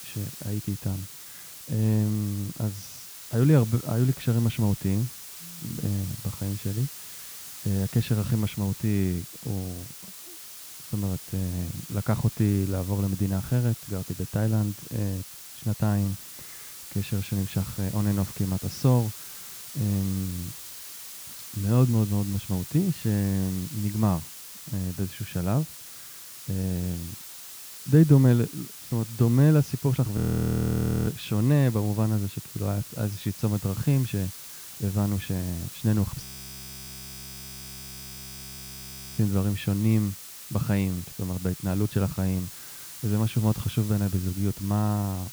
שהייתי איתן. אה, אז היו לי, הרבה, היו לי קשרים משמעותיים. בחיים שלי. הקשר הכי משמעותי הוא, זאת אומרת, לקח אותי לעבור למדינה אחרת, גרתי בתאילנד שנתיים, קשר שנמשך on enough כמעט עשור. מאוד מאוד מאוד משמעותי, שנגמר באיזשהו שלב. די דומה, זאת אומרת, דומה לסיפור שלך ושונה במובן הזה שכאילו היה איזשהו צומת דרכים ש... הבנו ששנינו מחפשים דברים שונים בחיים, זאת אומרת, בהתנהלות של החיים. וזה משהו מאוד חשוב בעיניי בזוגיות. מה,